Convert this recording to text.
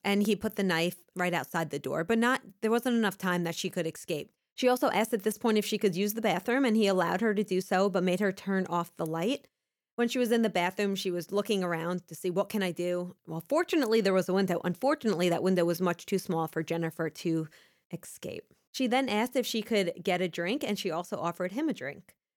and he put the knife right outside the door but not there wasn't enough time that she could escape she also asked at this point if she could use the bathroom and he allowed her to do so but made her turn off the light when she was in the bathroom she was looking around to see what can i do well fortunately there was a window unfortunately that window was much too small for jennifer to escape she then asked if she could get a drink and she also offered him a drink